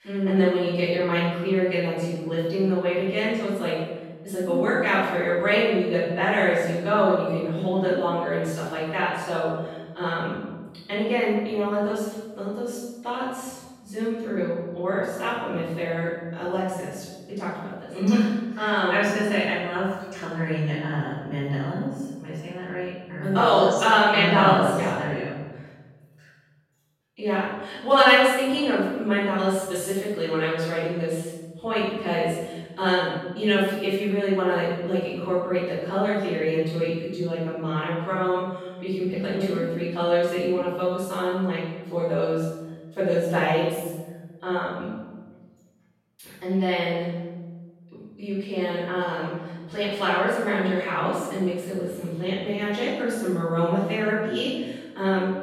and then when you get your mind clear again that's you lifting the weight again so it's like it's like mm-hmm. a workout for your brain and you get better as you go and you can mm-hmm. hold it longer and stuff like that so um and again you know let those let those thoughts zoom through or stop them if they're alexis we talked about this. Mm-hmm. Um, I was going to say, I love coloring uh, mandalas. Am I saying that right? Or- mandalas. Oh, uh, mandalas. mandalas. Yeah. There we go. Yeah. Well, and I was thinking of mandalas specifically when I was writing this point because, um, you know, if, if you really want to like incorporate the color theory into it, you could do like a monochrome, or you can pick mm-hmm. like two or three colors that you want to focus on, like for those for those vibes, um, and then you can um, plant flowers around your house and mix it with some plant magic or some aroma aromatherapy um,